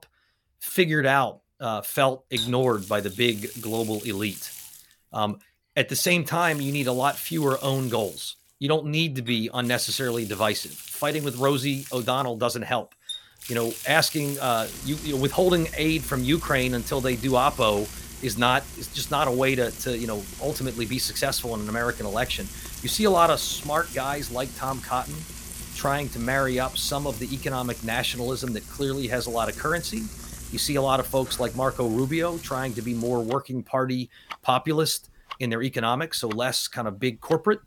figured out uh, felt ignored by the big global elite um, at the same time you need a lot fewer own goals you don't need to be unnecessarily divisive fighting with rosie o'donnell doesn't help you know, asking uh you, you know, withholding aid from Ukraine until they do Oppo is not is just not a way to to you know ultimately be successful in an American election. You see a lot of smart guys like Tom Cotton trying to marry up some of the economic nationalism that clearly has a lot of currency. You see a lot of folks like Marco Rubio trying to be more working party populist in their economics, so less kind of big corporate.